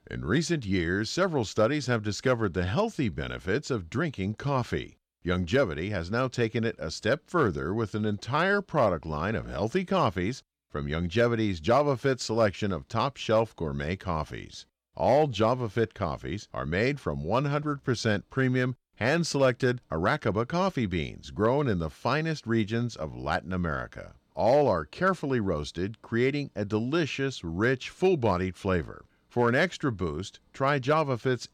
In recent years, several studies have discovered the healthy benefits of drinking coffee. Longevity has now taken it a step further with an entire product line of healthy coffees from Longevity's JavaFit selection of top shelf gourmet coffees. All JavaFit coffees are made from 100% premium, hand selected Arakaba coffee beans grown in the finest regions of Latin America. All are carefully roasted, creating a delicious, rich, full bodied flavor. For an extra boost, try JavaFit's